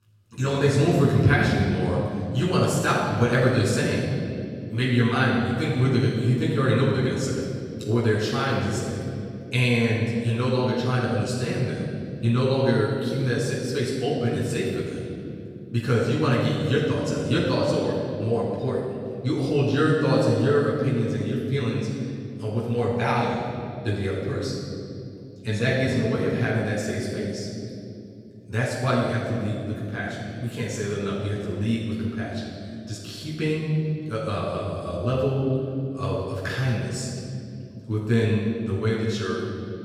yeah, don't make room for point. compassion anymore. You want to stop whatever they're saying. Maybe your mind you think you think you already know what they're going to say, or what they're trying to say and you're no longer trying to understand them you're no longer keeping that space open and safe for them because you want to get your thoughts out your thoughts are more important you hold your thoughts and your opinions and your feelings with more value than the other person and that's that gets point. in the way of having that safe space mm-hmm. that's why you have to lead with the compassion we can't say that enough you have to lead with compassion just keeping a, a, a level of, of kindness Within the way that you're